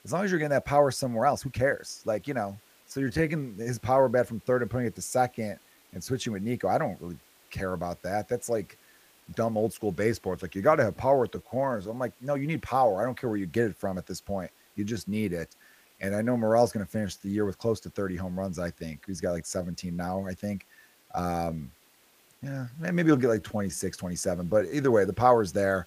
as long as you're getting that power somewhere else, who cares? Like, you know, so you're taking his power bat from third and putting it to second. And switching with Nico, I don't really care about that. That's like dumb old school baseball. It's like you got to have power at the corners. I'm like, no, you need power. I don't care where you get it from at this point. You just need it. And I know Morale's gonna finish the year with close to 30 home runs, I think. He's got like 17 now, I think. Um, yeah, maybe he'll get like 26, 27. But either way, the power's there.